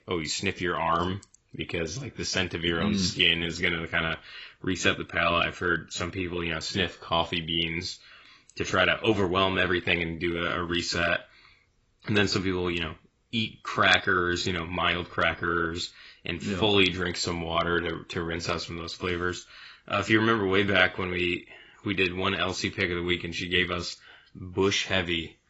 oh, you sniff your arm because like the scent of your own mm. skin is going to kind of reset the palate. I've heard some people, you know, sniff coffee beans. To try to overwhelm everything and do a, a reset, and then some people, you know, eat crackers, you know, mild crackers, and yeah. fully drink some water to to rinse out some of those flavors. Uh, if you remember way back when we we did one LC pick of the week and she gave us Bush Heavy,